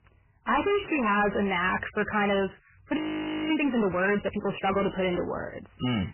i think she has a knack for kind of putting things into words that people struggle to put into words mm.